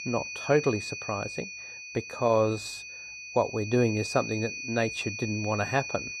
not totally surprising because what we're doing is something that nature didn't want to happen